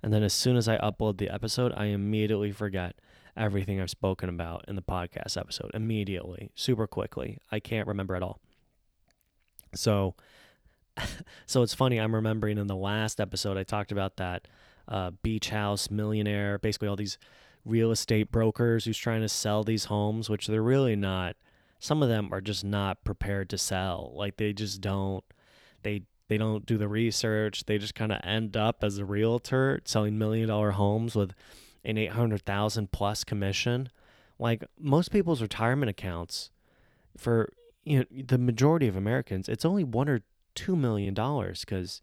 And then as soon as I upload the episode, I immediately forget everything I've spoken about in the podcast episode immediately, super quickly. I can't remember at all so so it's funny i'm remembering in the last episode i talked about that uh, beach house millionaire basically all these real estate brokers who's trying to sell these homes which they're really not some of them are just not prepared to sell like they just don't they they don't do the research they just kind of end up as a realtor selling million dollar homes with an 800000 plus commission like most people's retirement accounts for you know, the majority of Americans. It's only one or two million dollars, because